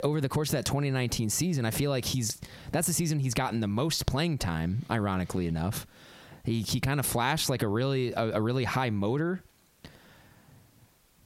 over the course of that 2019 season. I feel like he's that's the season he's gotten the most playing time ironically enough. He he kind of flashed like a really a, a really high motor.